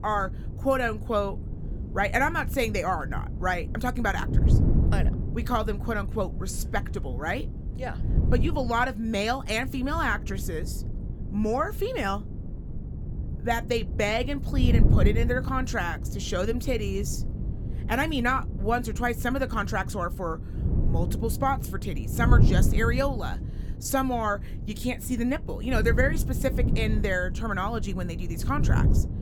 are quote unquote right and i'm not saying they are not right i'm talking about actors i know we call them quote unquote respectable right yeah but you have a lot of male and female actresses, more female, that they beg and plead and put it in their contracts to show them titties. And I mean, not once or twice. Some of the contracts are for multiple spots for titties, some are just areola, some are you can't see the nipple. You know, they're very specific in their terminology when they do these contracts.